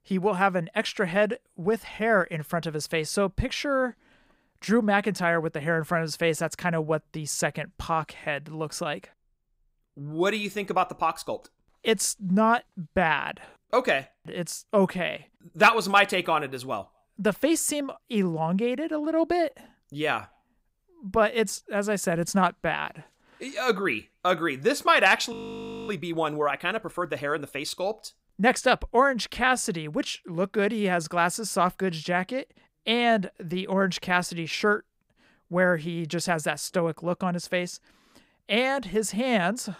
He will have an extra head with hair in front of his face. So picture Drew McIntyre with the hair in front of his face. That's kind of what the second Pock head looks like. What do you think about the Pock sculpt? It's not bad. Okay. It's okay. That was my take on it as well the face seem elongated a little bit yeah but it's as i said it's not bad I agree agree this might actually be one where i kind of preferred the hair and the face sculpt. next up orange cassidy which look good he has glasses soft goods jacket and the orange cassidy shirt where he just has that stoic look on his face and his hands